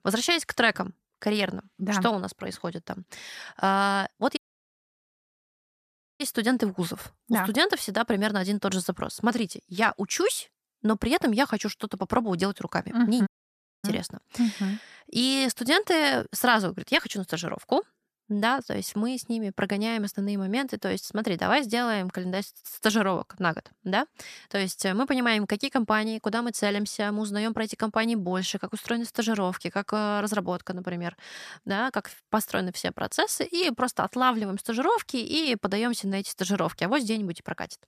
Возвращаясь к трекам, Карьерно. Да. Что у нас происходит там? А, вот есть студенты в ГУЗОВ. Да. У студентов всегда примерно один и тот же запрос. Смотрите, я учусь, но при этом я хочу что-то попробовать делать руками. Мне интересно. и студенты сразу говорят, я хочу на стажировку. Да, то есть мы с ними прогоняем основные моменты. То есть, смотри, давай сделаем календарь стажировок на год, да. То есть мы понимаем, какие компании, куда мы целимся, мы узнаем про эти компании больше, как устроены стажировки, как разработка, например, да, как построены все процессы и просто отлавливаем стажировки и подаемся на эти стажировки. А вот где-нибудь и прокатит.